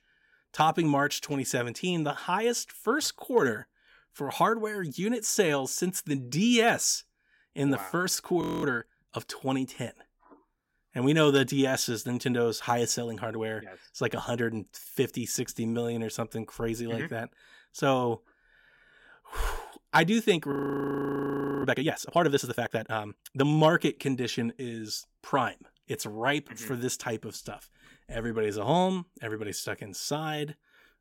topping March 2017, the highest first quarter for hardware unit sales since the DS in wow. the first quarter of 2010 and we know the ds is nintendo's highest selling hardware yes. it's like 150 60 million or something crazy mm-hmm. like that so whew, i do think rebecca yes a part of this is the fact that um, the market condition is prime it's ripe mm-hmm. for this type of stuff everybody's at home everybody's stuck inside